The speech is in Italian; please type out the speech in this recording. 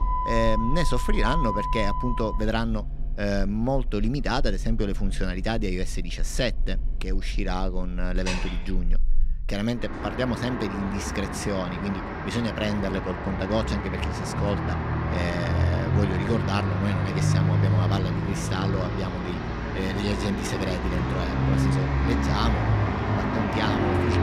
eh, ne soffriranno perché appunto vedranno eh, molto limitate ad esempio le funzionalità di iOS 17 che uscirà con l'evento di giugno. Chiaramente parliamo sempre di indiscrezioni, quindi bisogna prenderle col contagoccio anche per chi ci ascolta, eh, voglio ricordarlo, noi non è che siamo, abbiamo la palla di cristallo, abbiamo dei, eh, degli agenti segreti dentro Apple, nel senso leggiamo, raccontiamo e